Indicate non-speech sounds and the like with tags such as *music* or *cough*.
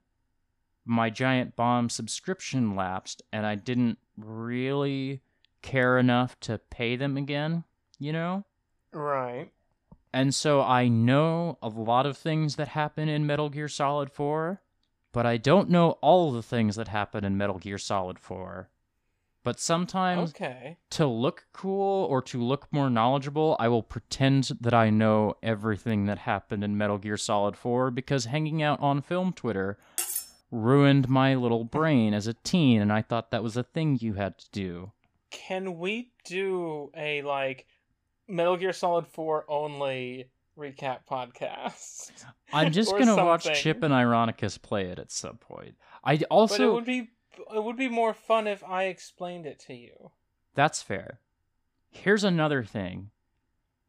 my Giant Bomb subscription lapsed, and I didn't really care enough to pay them again, you know? Right. And so I know a lot of things that happen in Metal Gear Solid 4, but I don't know all the things that happened in Metal Gear Solid 4. But sometimes, okay. to look cool or to look more knowledgeable, I will pretend that I know everything that happened in Metal Gear Solid 4 because hanging out on film Twitter ruined my little brain as a teen, and I thought that was a thing you had to do. Can we do a, like, Metal Gear Solid 4 only? Recap podcast. *laughs* I'm just gonna something. watch Chip and Ironicus play it at some point. I also it would be it would be more fun if I explained it to you. That's fair. Here's another thing: